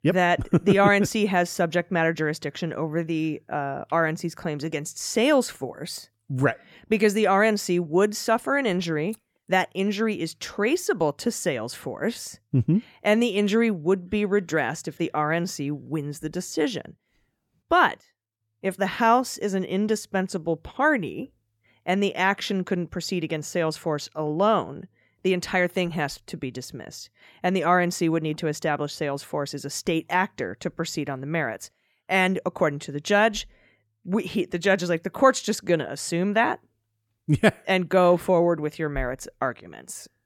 that the RNC has subject matter jurisdiction over the uh, RNC's claims against Salesforce. Right. Because the RNC would suffer an injury. That injury is traceable to Salesforce, Mm -hmm. and the injury would be redressed if the RNC wins the decision. But if the House is an indispensable party, and the action couldn't proceed against Salesforce alone. The entire thing has to be dismissed, and the RNC would need to establish Salesforce as a state actor to proceed on the merits. And according to the judge, we, he, the judge is like, the court's just gonna assume that, yeah. and go forward with your merits arguments.